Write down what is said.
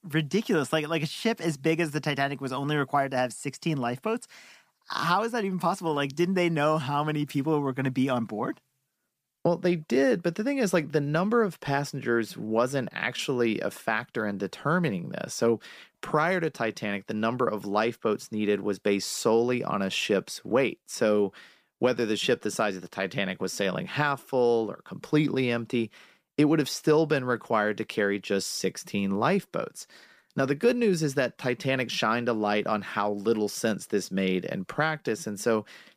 ridiculous. Like, like a ship as big as the Titanic was only required to have 16 lifeboats. How is that even possible? Like, didn't they know how many people were going to be on board? Well, they did. But the thing is, like, the number of passengers wasn't actually a factor in determining this. So, Prior to Titanic, the number of lifeboats needed was based solely on a ship's weight. So, whether the ship, the size of the Titanic, was sailing half full or completely empty, it would have still been required to carry just 16 lifeboats. Now, the good news is that Titanic shined a light on how little sense this made in practice, and so